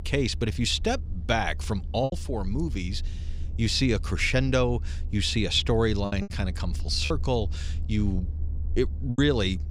case. But if you step back from all four movies, you see a crescendo. You see a storyline kind of come full circle. You, it really.